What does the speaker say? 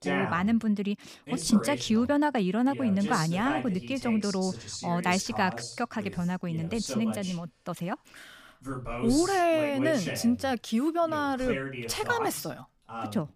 많은 분들이 어 진짜 기후 변화가 일어나고 있는 거 아니야 하고 느낄 정도로 어 날씨가 급격하게 변하고 있는데 진행자님 어떠세요? 올해는 진짜 기후변화를 체감했어요. 그쵸.